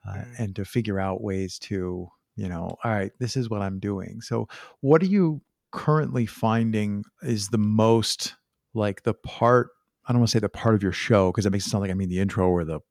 and to figure out ways to, you know, all right, this is what I'm doing. So, what are you currently finding is the most like the part, I don't want to say the part of your show, because it makes it sound like I mean the intro or the